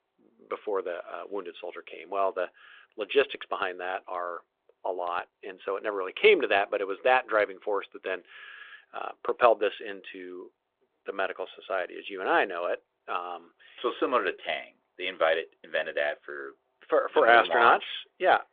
Before the uh, wounded soldier came, well, the logistics behind that are a lot, and so it never really came to that. But it was that driving force that then uh, propelled this into the medical society as you and I know it. Um, so similar to Tang, they invited invented that for for, for astronauts, months. yeah.